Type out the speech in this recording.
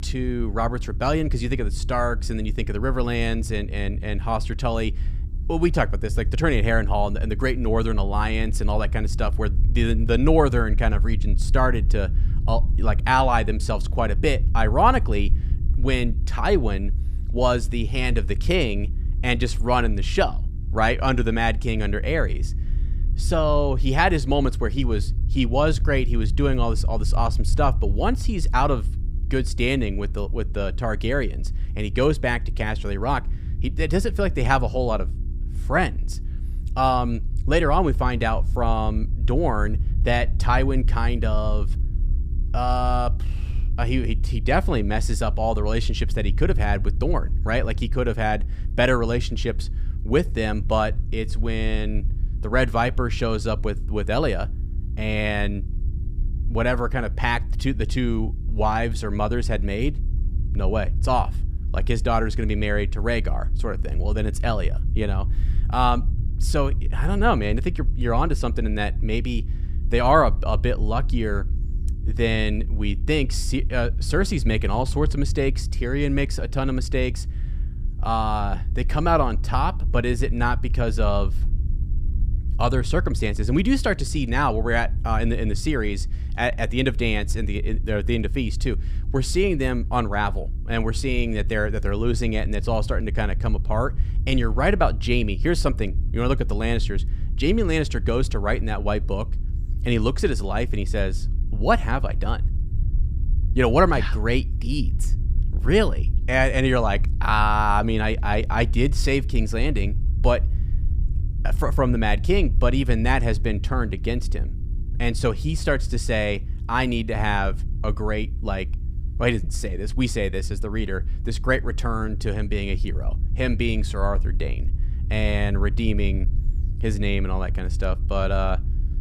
to Robert's Rebellion, because you think of the Starks and then you think of the Riverlands and and, and Hoster Tully. Well, we talk about this, like the tourney at Hall and, and the Great Northern Alliance and all that kind of stuff where the the northern kind of region started to uh, like ally themselves quite a bit. Ironically, when Tywin was the Hand of the King and just running the show, right, under the Mad King, under Ares. So he had his moments where he was he was great. He was doing all this all this awesome stuff. But once he's out of good standing with the with the Targaryens and he goes back to Casterly Rock, he, it doesn't feel like they have a whole lot of friends. Um, later on, we find out from Dorn that Tywin kind of uh, he, he he definitely messes up all the relationships that he could have had with Dorne. Right, like he could have had better relationships with them. But it's when the Red Viper shows up with, with Elia and whatever kind of pact the two, the two wives or mothers had made, no way. It's off. Like his daughter's going to be married to Rhaegar, sort of thing. Well, then it's Elia, you know? Um, so I don't know, man. I think you're you on to something in that maybe they are a, a bit luckier than we think. C- uh, Cersei's making all sorts of mistakes. Tyrion makes a ton of mistakes. Uh, they come out on top, but is it not because of. Other circumstances, and we do start to see now where we're at uh, in the in the series at, at the end of dance and the in, at the end of feast too. We're seeing them unravel, and we're seeing that they're that they're losing it, and it's all starting to kind of come apart. And you're right about Jamie. Here's something you want to look at the Lannisters. Jamie Lannister goes to write in that white book, and he looks at his life, and he says, "What have I done? You know, what are my yeah. great deeds? Really?" And, and you're like, "Ah, uh, I mean, I, I I did save King's Landing, but..." from the mad king but even that has been turned against him and so he starts to say i need to have a great like well he didn't say this we say this as the reader this great return to him being a hero him being sir arthur dane and redeeming his name and all that kind of stuff but uh,